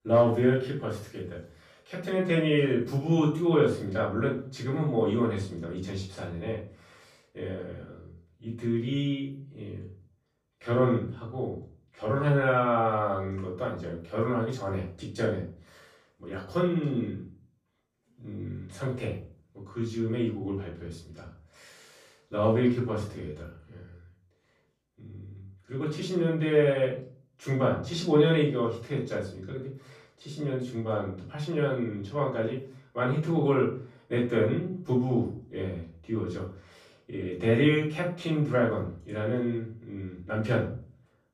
Love Will Keep Us Together. 캡틴 앤 테니를 부부 듀오였습니다 물론 지금은 뭐 이혼했습니다. 2014년에. 예, 이들이 예, 결혼하고 결혼하는 것도 아니죠. 결혼하기 전에, 직전에 뭐 약혼 음, 상태 뭐 그즈음에 이 곡을 발표했습니다. Love Will Keep Us Together. 음, 그리고 70년대 중반, 75년에 이거 히트했지 않습니까? 근데 70년대 중반 또 80년 초반까지 많은 히트곡을 냈던 부부의 예, 듀오죠. 내데 예, c a p t a i 이라는음 남편.